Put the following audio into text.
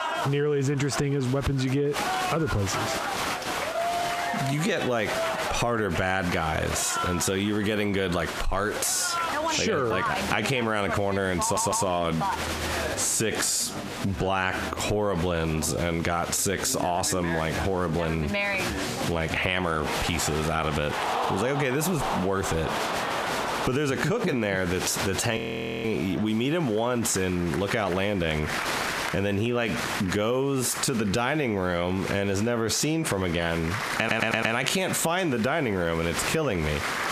nearly as interesting as weapons you get other places. You get like harder bad guys. And so you were getting good like parts. Like sure. I, like I came around a corner and saw six black. Horriblens and got six awesome like Horriblin like hammer pieces out of it. it. was like, okay, this was worth it. But there's a cook in there that's that's hanging we meet him once in Lookout Landing, and then he like goes to the dining room and is never seen from again. And I can't find the dining room and it's killing me.